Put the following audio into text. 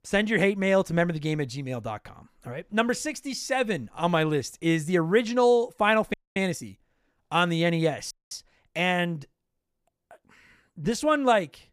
send your hate mail to of the game at gmail.com. All right. Number sixty seven on my list is the original Final Fantasy. On the NES. And this one, like,